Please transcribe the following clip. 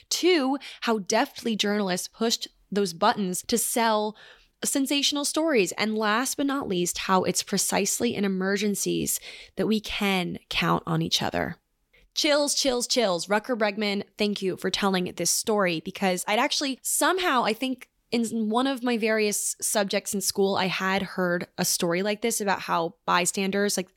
two how deftly journalists pushed those buttons to sell sensational stories. And last but not least, how it's precisely in emergencies that we can count on each other. Chills, chills, chills. Rucker Bregman, thank you for telling this story because I'd actually somehow, I think. In one of my various subjects in school, I had heard a story like this about how bystanders,